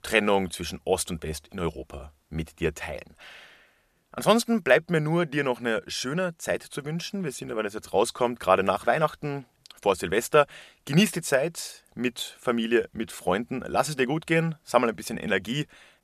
Trennung zwischen Ost und West in Europa mit dir teilen. Ansonsten bleibt mir nur, dir noch eine schöne Zeit zu wünschen. Wir sind aber, wenn es jetzt rauskommt, gerade nach Weihnachten, vor Silvester. Genieß die Zeit mit Familie, mit Freunden. Lass es dir gut gehen, sammle ein bisschen Energie.